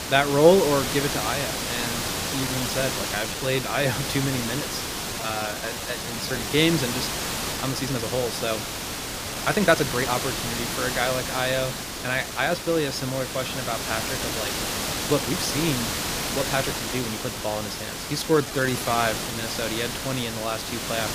that role or give it to io and he even said like i played io too many minutes uh at, at, in certain games and just on the season as a whole so I think that's a great opportunity for a guy like Io. And I, I asked Billy a similar question about Patrick of like, look, we've seen what Patrick can do when you put the ball in his hands. He scored 35 in Minnesota. He had 20 in the last two playoff